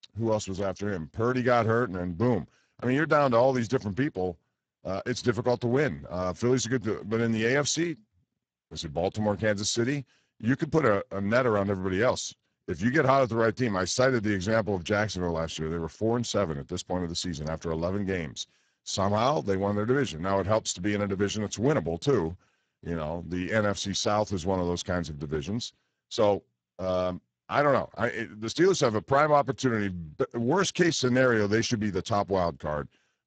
who else was after him? Purdy got hurt and then boom. I mean, you're down to all these different people. Uh, it's difficult to win. Uh, Philly's a good, to, but in the AFC, is it Baltimore, Kansas City? You could put a, a net around everybody else. If you get hot at the right team, I cited the example of Jacksonville last year. They were 4 and 7 at this point of the season after 11 games. Somehow they won their division. Now it helps to be in a division that's winnable, too. You know, the NFC South is one of those kinds of divisions. So, um, I don't know. I, it, the Steelers have a prime opportunity. B- worst case scenario, they should be the top wild card.